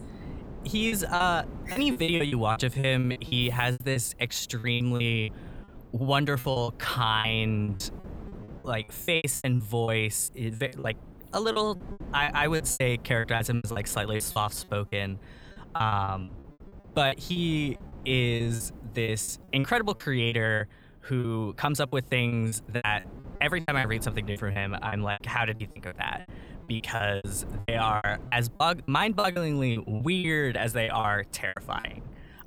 he's uh any video you watch of him he has this extremely wonderful kind like face and voice like a little i, I would say characterize him as like slightly soft spoken um but he is this incredible creator who comes up with things that every time I read something new from him, I'm like, how did he think of that? Because they are as bug- mind-bogglingly weird as they are terrifying.